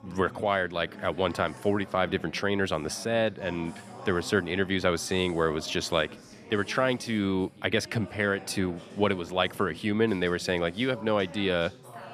required, like at one time, forty-five different trainers on the set, and there were certain interviews I was seeing where it was just like they were trying to, I guess, compare it to what it was like for a human, and they were saying like, "You have no idea